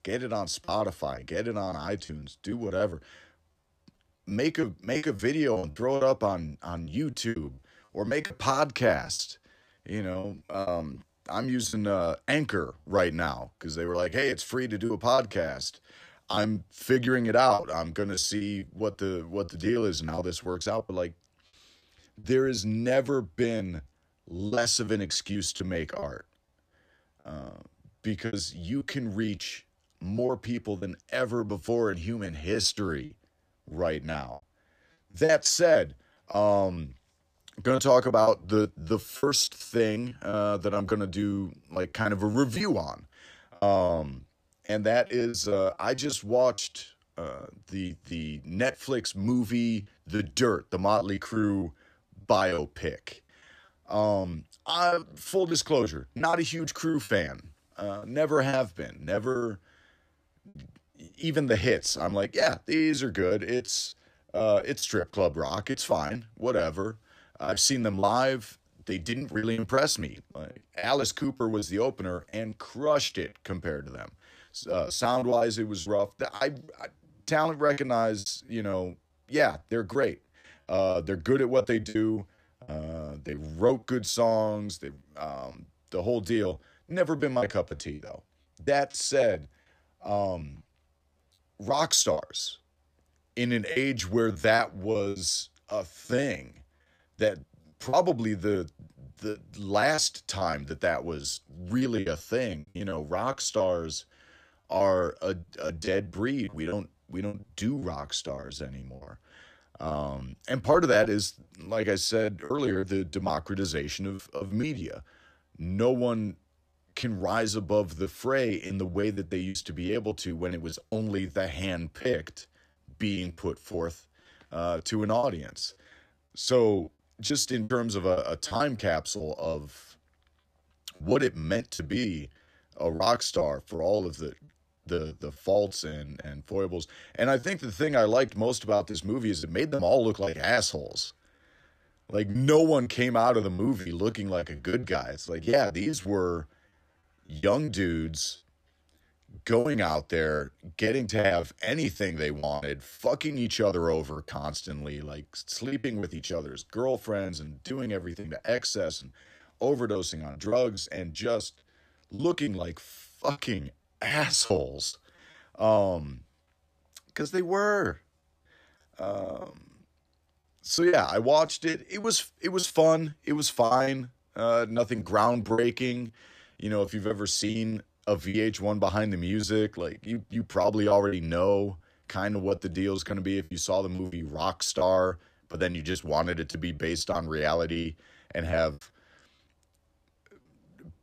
Get it on Spotify. Get it on iTunes. Do whatever. Make a make a video and throw it up on on YouTube or make a podcast. You know, um, I'm using uh, Anchor right now because they were like, "Hey, it's free to do a podcast." I'm figuring it out. I'm going to see what the, what the deal is and how this works out. But like there has never been less of an excuse to make art uh, because you can reach more people than ever before in human history right now. That said, um, I'm going to talk about the, the first thing uh, that I'm going to do like kind of a review on. Um, and that is, uh, I just watched uh, the, the Netflix movie, "The Dirt," the Motley Crew biopic. Um, I, full disclosure, not a huge crew fan. Uh, never have been. Never even the hits. I'm like, "Yeah, these are good. It's, uh, it's Strip Club Rock. It's fine, whatever. I've seen them live. They didn't really impress me. Like Alice Cooper was the opener and crushed it compared to them. Uh, sound wise, it was rough. I, I talent recognize, you know, yeah, they're great, uh, they're good at what they do, uh, they wrote good songs, they, um, the whole deal never been my cup of tea, though. That said, um, rock stars in an age where that was a thing, that probably the, the last time that that was really a thing, you know, rock stars are a, a dead breed we don't we don't do rock stars anymore um, and part of that is like I said earlier, the democratization of of media no one can rise above the fray in the way that they used to be able to when it was only the hand-picked being put forth uh, to an audience so just in terms of a, a time capsule of what it meant to be a rock star for all of the the, the faults and, and foibles and i think the thing i liked most about this movie is it made them all look like assholes like no one came out of the movie looking like a good guy it's like yeah these were young dudes going out there getting to have anything they wanted fucking each other over constantly like sleeping with each other's girlfriends and doing everything to excess and overdosing on drugs and just looking like fucking assholes. Um cuz they were. Um So yeah, I watched it. It was it was fun. It was fine. Uh nothing groundbreaking. You know, if you've ever seen a VH1 behind the music, like you you probably already know kind of what the deal is going to be if you saw the movie Rockstar, but then you just wanted it to be based on reality and have